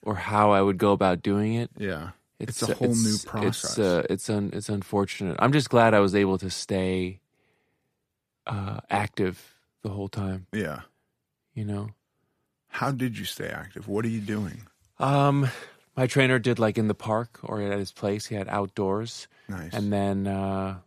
or how I would go about doing it yeah it's, it's a, a whole it's, new process it's uh, it's, un, it's unfortunate I'm just glad I was able to stay uh, active the whole time yeah you know how did you stay active what are you doing um my trainer did like in the park or at his place he had outdoors nice and then uh,